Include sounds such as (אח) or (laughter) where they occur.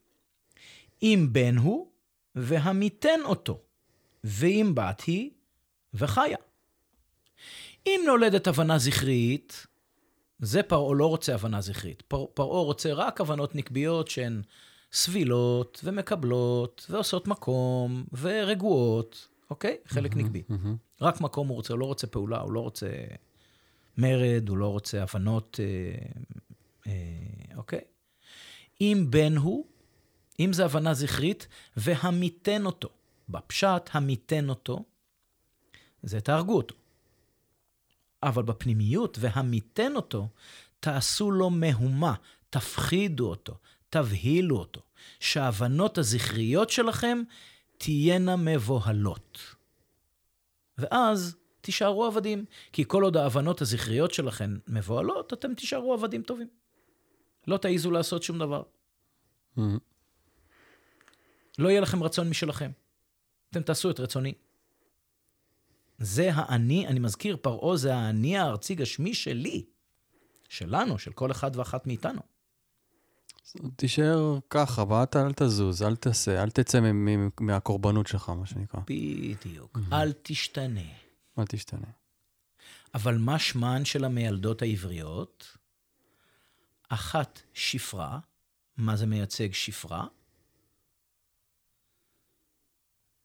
אם בן הוא, והמיתן אותו, ואם בת היא, וחיה. אם נולדת הבנה זכרית, זה פרעה לא רוצה הבנה זכרית. פרעה פר, רוצה רק הבנות נקביות שהן סבילות, ומקבלות, ועושות מקום, ורגועות, אוקיי? (אח) חלק (אח) נקבי. (אח) רק מקום הוא רוצה, הוא לא רוצה פעולה, הוא לא רוצה... מרד, הוא לא רוצה הבנות, אה, אה, אוקיי? אם בן הוא, אם זה הבנה זכרית, והמיתן אותו. בפשט, המיתן אותו, זה תהרגו אותו. אבל בפנימיות, והמיתן אותו, תעשו לו מהומה, תפחידו אותו, תבהילו אותו, שההבנות הזכריות שלכם תהיינה מבוהלות. ואז, תישארו עבדים, כי כל עוד ההבנות הזכריות שלכם מבוהלות, אתם תישארו עבדים טובים. לא תעיזו לעשות שום דבר. לא יהיה לכם רצון משלכם, אתם תעשו את רצוני. זה האני, אני מזכיר, פרעה זה האני הארצי גשמי שלי, שלנו, של כל אחד ואחת מאיתנו. תישאר ככה, ואתה, אל תזוז, אל תעשה, אל תצא מהקורבנות שלך, מה שנקרא. בדיוק, אל תשתנה. מה תשתנה? אבל מה שמן של המיילדות העבריות? אחת, שפרה, מה זה מייצג שפרה?